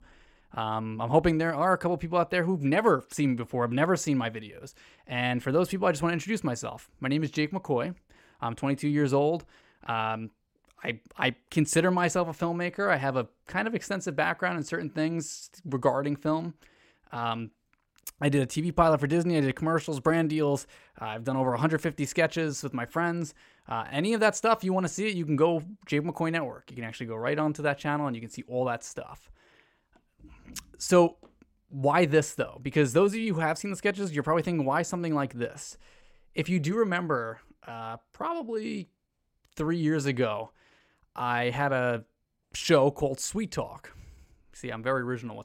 um, I'm hoping there are a couple people out there who've never seen me before. I've never seen my videos, and for those people, I just want to introduce myself. My name is Jake McCoy. I'm 22 years old. Um, I, I consider myself a filmmaker. I have a kind of extensive background in certain things regarding film. Um, I did a TV pilot for Disney. I did commercials, brand deals. Uh, I've done over 150 sketches with my friends. Uh, any of that stuff you want to see, it you can go Jake McCoy Network. You can actually go right onto that channel and you can see all that stuff so why this though because those of you who have seen the sketches you're probably thinking why something like this if you do remember uh, probably three years ago i had a show called sweet talk see i'm very original